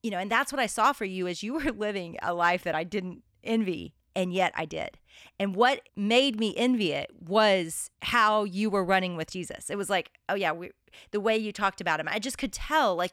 you know and that's what i saw for you as you were living a life that i didn't envy and yet i did and what made me envy it was how you were running with jesus it was like oh yeah we, the way you talked about him i just could tell